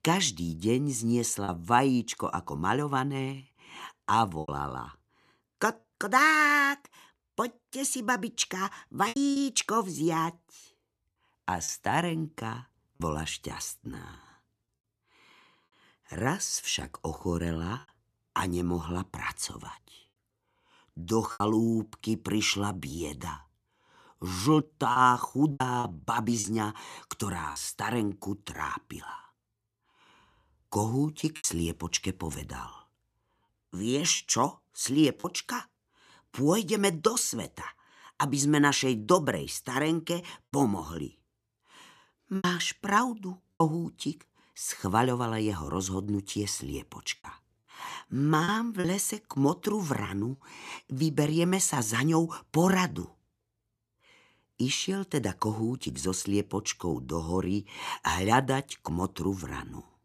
každý deň zniesla vajíčko ako maľované a volala. Kodák, poďte si, babička, vajíčko vziať. A starenka bola šťastná. Raz však ochorela a nemohla pracovať. Do chalúbky prišla bieda. Žltá, chudá babizňa, ktorá starenku trápila. Kohútik sliepočke povedal. Vieš čo, sliepočka? Pôjdeme do sveta, aby sme našej dobrej starenke pomohli. Máš pravdu, Kohútik, schvaľovala jeho rozhodnutie sliepočka. Mám v lese k motru vranu, vyberieme sa za ňou poradu. Išiel teda kohútik so sliepočkou do hory hľadať kmotru motru vranu.